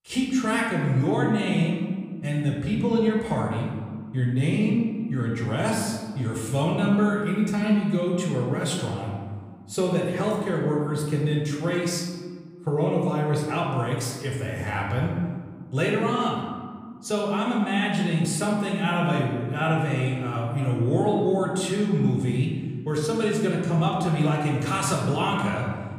keep track of your name and the people in your party, your name, your address, your phone number, anytime you go to a restaurant, so that healthcare workers can then trace coronavirus outbreaks if they happen later on. So I'm imagining something out of a out of a uh, you know World War II movie where somebody's gonna come up to me like in Casablanca